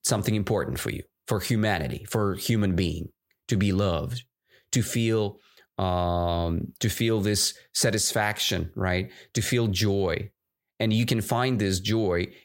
something important for you, for humanity, for human being to be loved, to feel, um, to feel this satisfaction, right? To feel joy. And you can find this joy